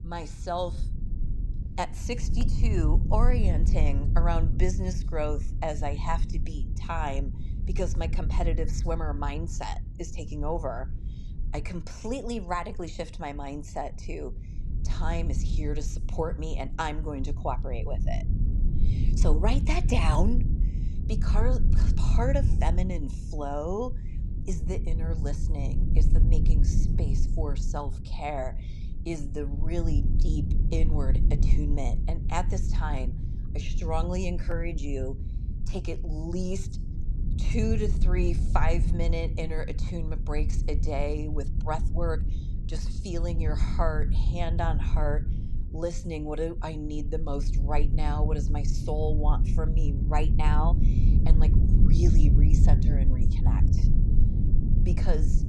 myself at 62, orienting around business growth as I have to beat time because my competitive swimmer mindset is taking over, I completely radically shift my mindset to time is here to support me and i'm going to cooperate with it so write that down because part of feminine flow is the inner listening is the making space for self-care is the really deep inward attunement and at this time i strongly encourage you take at least two to three five minute inner attunement breaks a day with breath work just feeling your heart, hand on heart, listening. What do I need the most right now? What does my soul want from me right now? And like really recenter and reconnect. Because